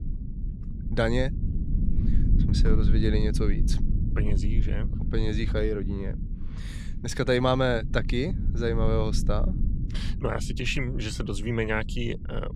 Daně. Jsme se dozvěděli něco víc. O penězích, že? O penězích a její rodině. Dneska tady máme taky zajímavého hosta. No já si těším, že se dozvíme nějaký uh,